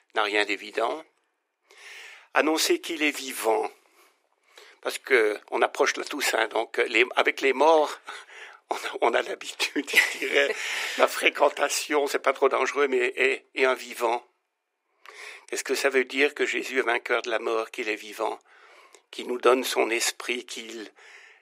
n'a rien d'évident. Annoncer qu'il est vivant, parce qu'on approche de la Toussaint, hein, donc, les, avec les morts, on a, on a l'habitude, je dirais, la fréquentation, c'est pas trop dangereux, mais, est un vivant. Est-ce que ça veut dire que Jésus est vainqueur de la mort, qu'il est vivant, qu'il nous donne son Esprit, qu'il